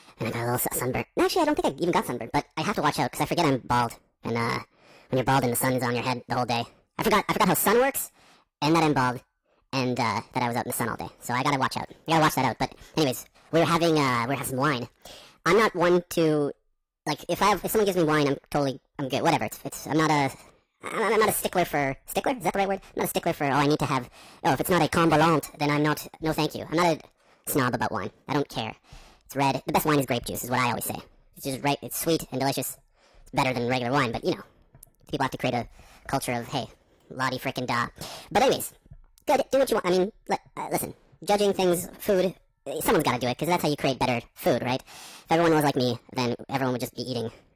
and I got a little sunburned. No, actually, I don't think I even got sunburned, but I have to watch out because I forget I'm bald and uh. When you're bald and the sun is on your head the whole day, I forgot I forgot how sun works, and that I'm bald, and uh, that I was out in the sun all day. So I gotta watch out. I gotta watch that out. But, anyways, we were having uh, we were having some wine. I'm not one to, like, if I have if someone gives me wine, I'm totally I'm good. Whatever. It's it's I'm not a, I'm I'm not a stickler for stickler. Is that the right word? I'm not a stickler for. Oh, I need to have. Oh, if it's not a combolant, then I'm not no thank you. I'm not a snob about wine. I don't care it's red. the best wine is grape juice is what I always say. It's just right it's sweet and delicious. it's better than regular wine, but you know people have to create a culture of hey lottie frickin da but anyways, good, do what you want I mean look, uh, listen, judging things food. Someone's got to do it because that's how you create better food, right? If everyone was like me, then everyone would just be eating